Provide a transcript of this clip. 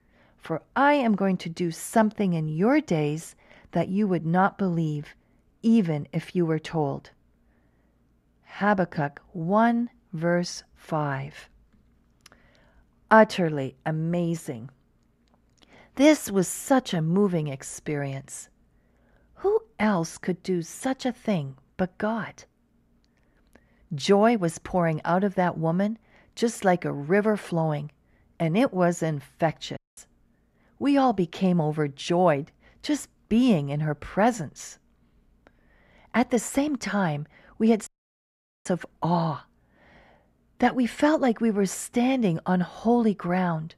for I am going to do something in your days that you would not believe, even if you were told. Habakkuk 1, verse 5. Utterly amazing. This was such a moving experience. Else could do such a thing but God. Joy was pouring out of that woman just like a river flowing, and it was infectious. We all became overjoyed just being in her presence. At the same time, we had sense of awe that we felt like we were standing on holy ground.